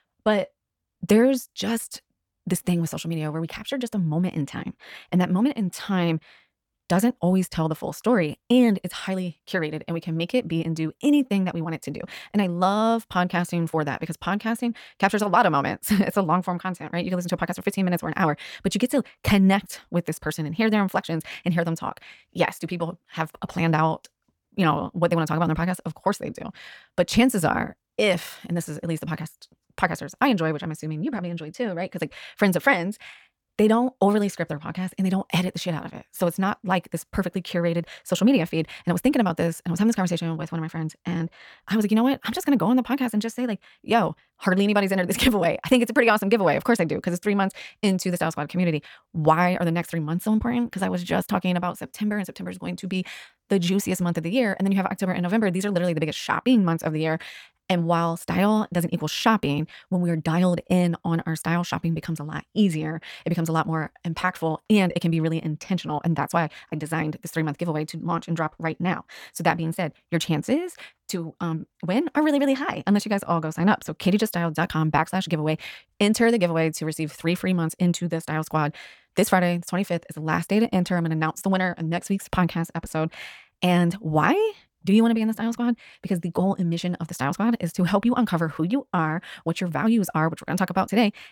But there's just this thing with social media where we capture just a moment in time, and that moment in time, Doesn't always tell the full story and it's highly curated, and we can make it be and do anything that we want it to do. And I love podcasting for that because podcasting captures a lot of moments. It's a long form content, right? You can listen to a podcast for 15 minutes or an hour, but you get to connect with this person and hear their inflections and hear them talk. Yes, do people have a planned out, you know, what they want to talk about in their podcast? Of course they do but chances are if and this is at least the podcast podcasters i enjoy which i'm assuming you probably enjoy too right because like friends of friends they don't overly script their podcast and they don't edit the shit out of it so it's not like this perfectly curated social media feed and i was thinking about this and i was having this conversation with one of my friends and i was like you know what i'm just gonna go on the podcast and just say like yo Hardly anybody's entered this giveaway. I think it's a pretty awesome giveaway. Of course, I do, because it's three months into the Style Squad community. Why are the next three months so important? Because I was just talking about September, and September is going to be the juiciest month of the year. And then you have October and November. These are literally the biggest shopping months of the year. And while style doesn't equal shopping, when we are dialed in on our style, shopping becomes a lot easier. It becomes a lot more impactful and it can be really intentional and that's why i designed this three-month giveaway to launch and drop right now so that being said your chances to um, win are really really high unless you guys all go sign up so katiejuststyle.com backslash giveaway enter the giveaway to receive three free months into the style squad this friday the 25th is the last day to enter i'm going to announce the winner in next week's podcast episode and why do you wanna be in the Style Squad? Because the goal and mission of the Style Squad is to help you uncover who you are, what your values are, which we're gonna talk about today,